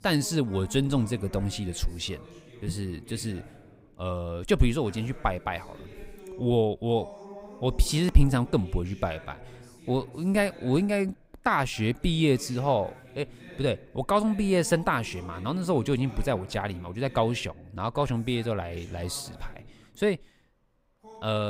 但是我尊重这个东西的出现，就是就是，呃，就比如说我今天去拜拜好了，我我我其实平常更不会去拜拜，我应该我应该大学毕业之后，哎、欸、不对，我高中毕业升大学嘛，然后那时候我就已经不在我家里嘛，我就在高雄，然后高雄毕业之后来来石牌，所以，呃